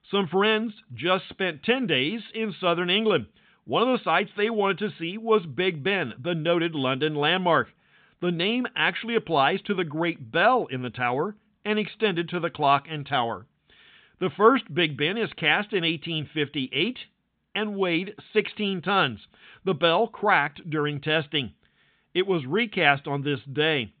Some friends just spent 10 days in southern England. One of the sights they wanted to see was Big Ben, the noted London landmark. The name actually applies to the great bell in the tower and extended to the clock and tower. The first Big Ben is cast in 1858 and weighed 16 tons. The bell cracked during testing. It was recast on this day.